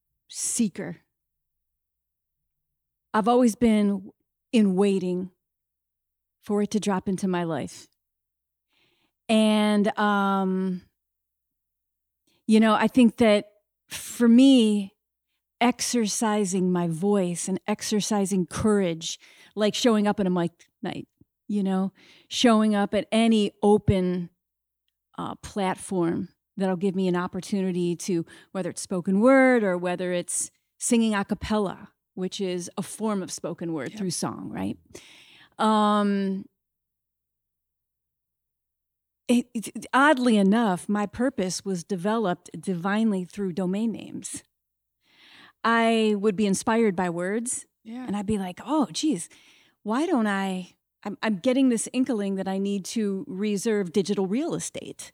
seeker i've always been in waiting for it to drop into my life and um you know i think that for me exercising my voice and exercising courage like showing up in a mic night you know showing up at any open uh, platform that'll give me an opportunity to whether it's spoken word or whether it's singing a cappella which is a form of spoken word yep. through song right um it, it, oddly enough, my purpose was developed divinely through domain names. I would be inspired by words yeah. and I'd be like, oh, geez, why don't I? I'm, I'm getting this inkling that I need to reserve digital real estate